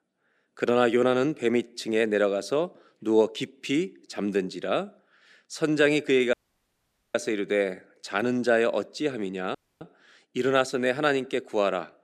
그러나 요나는 배밑층에 내려가서 누워 깊이 잠든지라. 선장이 그에게 가서 이르되 자는 자여 어찌함이냐? 일어나서 내 하나님께 구하라.